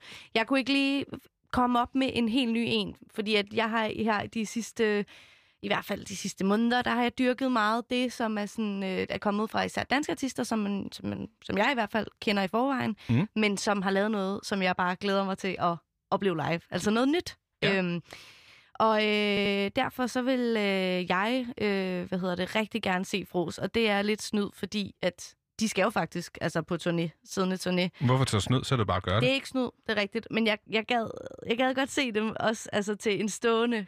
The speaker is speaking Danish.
Jeg kunne ikke lige komme op med en helt ny en, fordi at jeg har her de sidste... Øh, i hvert fald de sidste måneder, der har jeg dyrket meget det, som er, sådan, øh, er kommet fra især danske artister, som, en, som, en, som jeg i hvert fald kender i forvejen, mm. men som har lavet noget, som jeg bare glæder mig til at opleve live. Altså noget nyt. Ja. Øhm, og øh, derfor så vil øh, jeg, øh, hvad hedder det, rigtig gerne se Fros. Og det er lidt snydt, fordi at de skal jo faktisk altså på turné, siddende turné. Hvorfor tager du Så er det bare at gøre det. Er det er ikke snud, det er rigtigt. Men jeg, jeg, gad, jeg gad godt se dem også altså til en stående